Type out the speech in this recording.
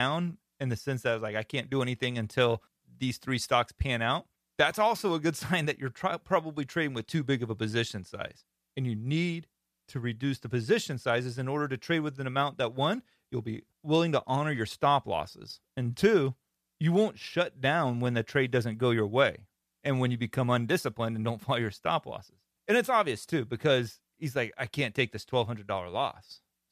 in the sense that I like, I can't do anything until these three stocks pan out, that's also a good sign that you're try- probably trading with too big of a position size. And you need to reduce the position sizes in order to trade with an amount that one, you'll be willing to honor your stop losses. And two, you won't shut down when the trade doesn't go your way. And when you become undisciplined and don't follow your stop losses. And it's obvious too, because he's like, I can't take this $1,200 loss.